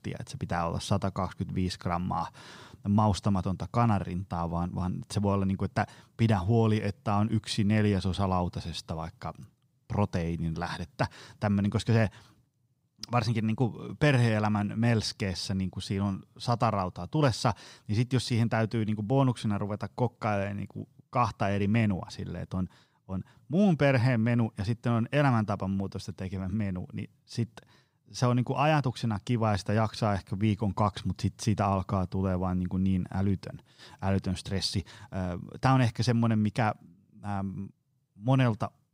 että se pitää olla 125 grammaa maustamatonta Kanarintaa vaan, vaan se voi olla, niin kuin, että pidä huoli, että on yksi neljäsosa lautasesta vaikka proteiinin lähdettä tämmöinen, koska se varsinkin niin kuin perheelämän melskeessä, niin kuin siinä on sata rautaa tulessa, niin sitten jos siihen täytyy niin boonuksena ruveta kokkailemaan niin kuin kahta eri menua silleen, että on on muun perheen menu ja sitten on elämäntapamuutosta tekevä menu, niin sit se on niinku ajatuksena kiva ja sitä jaksaa ehkä viikon, kaksi, mutta sit siitä alkaa tulemaan niinku niin älytön, älytön stressi. Tämä on ehkä semmoinen, mikä monelta